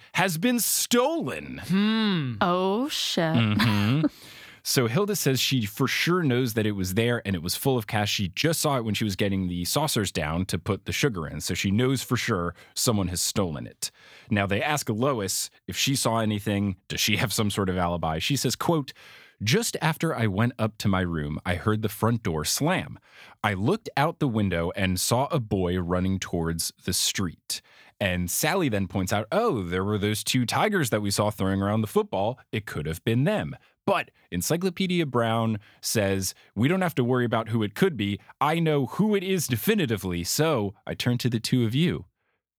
has been stolen hmm oh shit mm-hmm. so hilda says she for sure knows that it was there and it was full of cash she just saw it when she was getting the saucers down to put the sugar in so she knows for sure someone has stolen it now they ask lois if she saw anything does she have some sort of alibi she says quote just after i went up to my room i heard the front door slam i looked out the window and saw a boy running towards the street and sally then points out oh there were those two tigers that we saw throwing around the football it could have been them but Encyclopedia Brown says, we don't have to worry about who it could be. I know who it is definitively. So I turn to the two of you.